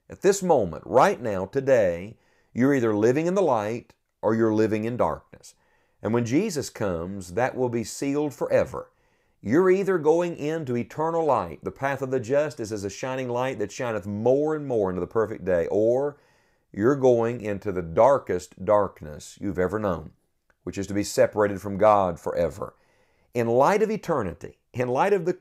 At this moment, right now, today, you're either living in the light. Or you're living in darkness. And when Jesus comes, that will be sealed forever. You're either going into eternal light, the path of the just is as a shining light that shineth more and more into the perfect day, or you're going into the darkest darkness you've ever known, which is to be separated from God forever. In light of eternity, in light of the